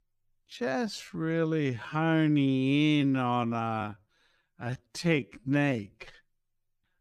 just really hone in on a a technique